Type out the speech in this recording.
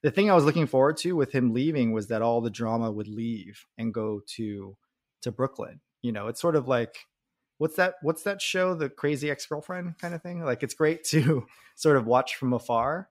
the thing i was looking forward to with him leaving was that all the drama would leave and go to to brooklyn you know it's sort of like What's that? What's that show, the Crazy Ex Girlfriend kind of thing? Like, it's great to sort of watch from afar,